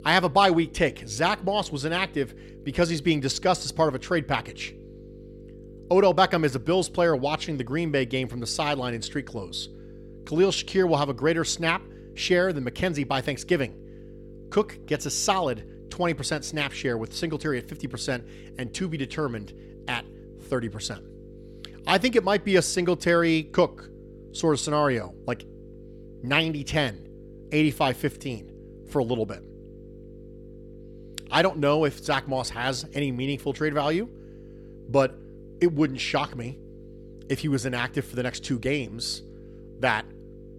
I have a bye week take. Zach Moss was inactive because he's being discussed as part of a trade package. Odell Beckham is a Bills player watching the Green Bay game from the sideline in street clothes. Khalil Shakir will have a greater snap share than McKenzie by Thanksgiving. Cook gets a solid 20% snap share with Singletary at 50% and to be determined at 30%. I think it might be a Singletary Cook sort of scenario, like 90 10, 85 15 for a little bit. I don't know if Zach Moss has any meaningful trade value, but it wouldn't shock me if he was inactive for the next two games that